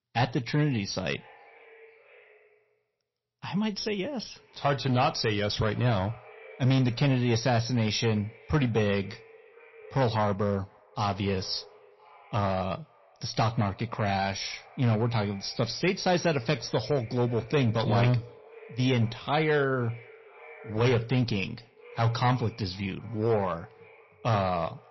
at the trinity site i might say yes it's hard to not say yes right now i mean the kennedy assassination pretty big pearl harbor obvious uh the stock market crash you know we're talking stuff state size that affects the whole global thing but yeah. like the entire way of thinking how conflict is viewed war uh